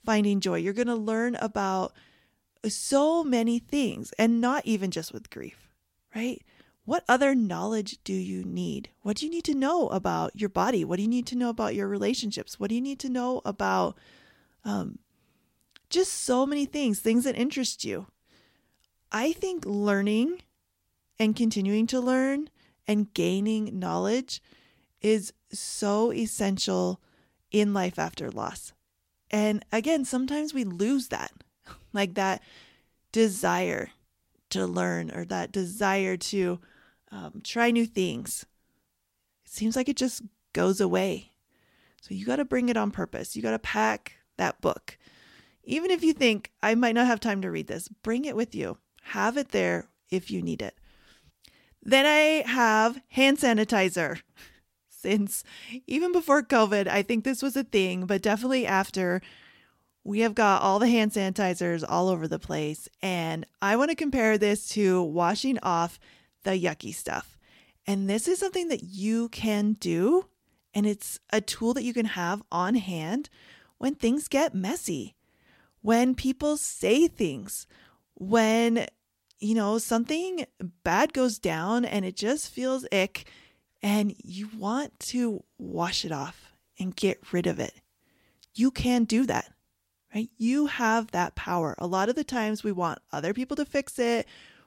finding joy. You're going to learn about so many things, and not even just with grief, right? What other knowledge do you need? What do you need to know about your body? What do you need to know about your relationships? What do you need to know about, um, just so many things, things that interest you. I think learning and continuing to learn and gaining knowledge is so essential in life after loss. And again, sometimes we lose that, like that desire to learn or that desire to um, try new things. It seems like it just goes away. So you got to bring it on purpose, you got to pack that book. Even if you think I might not have time to read this, bring it with you. Have it there if you need it. Then I have hand sanitizer. Since even before COVID, I think this was a thing, but definitely after we have got all the hand sanitizers all over the place. And I want to compare this to washing off the yucky stuff. And this is something that you can do, and it's a tool that you can have on hand when things get messy when people say things when you know something bad goes down and it just feels ick and you want to wash it off and get rid of it you can do that right you have that power a lot of the times we want other people to fix it